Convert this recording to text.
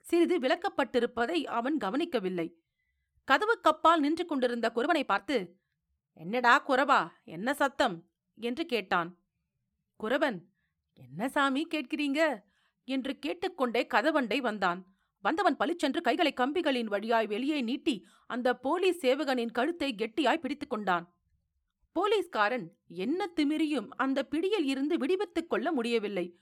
சிறிது விளக்கப்பட்டிருப்பதை அவன் கவனிக்கவில்லை கதவுக்கப்பால் நின்று கொண்டிருந்த குரவனை பார்த்து என்னடா குறவா என்ன சத்தம் என்று கேட்டான் என்ன சாமி கேட்கிறீங்க என்று கேட்டுக்கொண்டே கதவண்டை வந்தான் வந்தவன் பளிச்சென்று கைகளை கம்பிகளின் வழியாய் வெளியே நீட்டி அந்த போலீஸ் சேவகனின் கழுத்தை கெட்டியாய் பிடித்துக் கொண்டான் போலீஸ்காரன் என்ன திமிரியும் அந்த பிடியில் இருந்து விடுவித்துக் கொள்ள முடியவில்லை